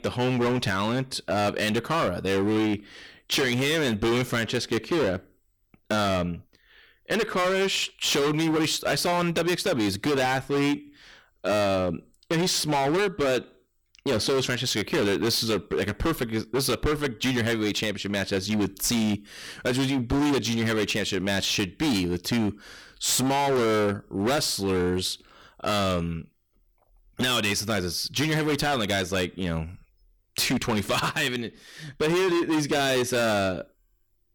the homegrown talent of Endokara. They were really cheering him and booing Francesca Akira. Endokara um, sh- showed me what he sh- I saw in WXW. He's a good athlete. Um, you know, he's smaller, but... You know, so is Francisco This is a like a perfect. This is a perfect junior heavyweight championship match, as you would see, as you believe a junior heavyweight championship match should be. The two smaller wrestlers, um, nowadays, sometimes it's junior heavyweight title and the guys like you know, two twenty five, and it, but here these guys, uh,